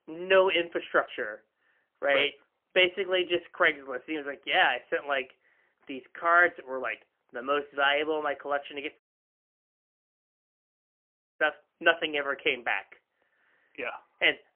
no infrastructure, right? right. Basically just Craigslist. And he was like, "Yeah, I sent like these cards that were like the most valuable in my collection to get stuff. Nothing ever came back." Yeah, and